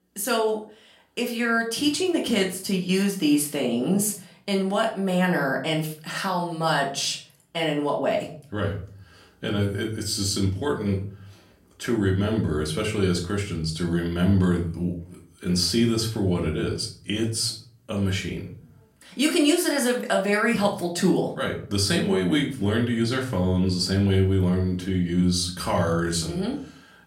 so, if you're teaching the kids to use these things, in what manner and f- how much and in what way? Right. And I, it, it's just important to remember, especially as Christians, to remember and see this for what it is it's a machine. You can use it as a, a very helpful tool. Right. The same way we've learned to use our phones, the same way we learned to use cars and mm-hmm.